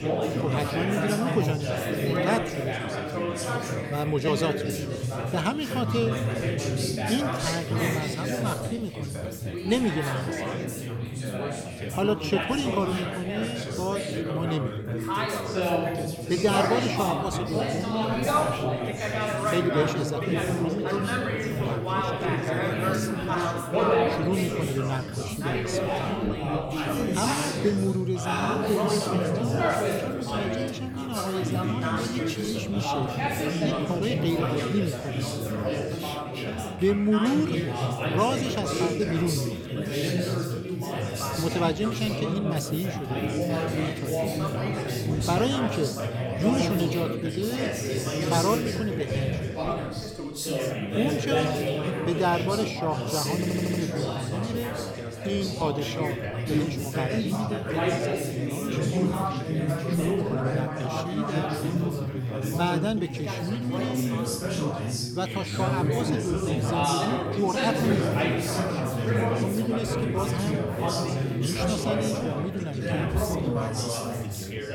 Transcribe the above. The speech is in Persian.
خب حتما میگیرن میکشنش مرتد شده دیگه و مجازات میشه به همین خاطر این تغییر مذهب رو مخفی میکنه نمیگه من مسیحی شدم حالا چطور این کارو میکنه باز ما نمیدونیم به دربار شعباس دوم میاد خیلی بهش عزت و احترام میکنن چون نقاش خیلی زبردستی بوده شروع میکنه به نقاشی در اصفهان اما به مرور زمان دور اطرافیان کم کم متوجه میشن این آقای زمان انگار یه چیزیش میشه یه کارای غیر عادی میکنه به مرور رازش از پرده بیرون میفته متوجه میشن که این مسیحی شده در ایتالیا برای اینکه جونش رو نجات بده فرار میکنه به هند اونجا به دربار شاه جهان گورکانی میره این پادشاه بهش مقرری میده خیلی عزت و احترامش میکنه شروع میکنه به نقاشی در هند بعدا به کشمیر میره و تا شاه عباس دوم زنده بود جرأت نمیکنه به ایران برگرده چون میدونست که باز هم میشناسنش و میدونن که مسیحی شده